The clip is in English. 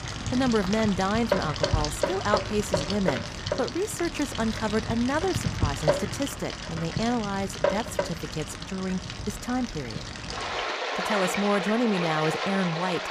The number of men dying from alcohol still outpaces women, but researchers uncovered another surprising statistic when they analyzed death certificates during this time period. To tell us more, joining me now is Aaron White,